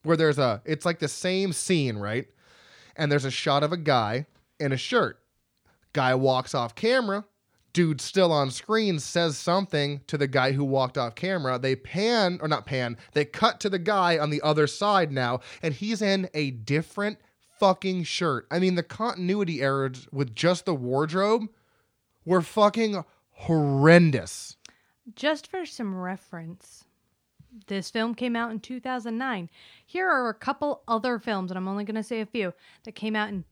where there's a, it's like the same scene, right? And there's a shot of a guy in a shirt. Guy walks off camera. Dude, still on screen, says something to the guy who walked off camera. They pan, or not pan, they cut to the guy on the other side now, and he's in a different fucking shirt. I mean, the continuity errors with just the wardrobe were fucking horrendous. Just for some reference, this film came out in 2009. Here are a couple other films, and I'm only going to say a few, that came out in